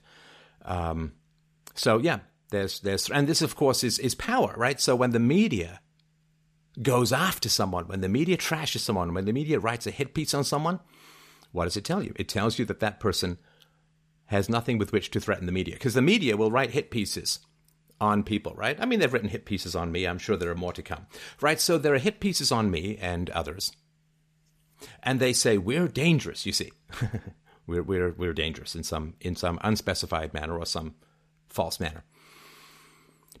um, so yeah there's there's and this of course is, is power right So when the media goes after someone when the media trashes someone when the media writes a hit piece on someone, what does it tell you? it tells you that that person has nothing with which to threaten the media because the media will write hit pieces. On people, right? I mean, they've written hit pieces on me. I'm sure there are more to come, right? So there are hit pieces on me and others, and they say we're dangerous. You see, we're we're we're dangerous in some in some unspecified manner or some false manner.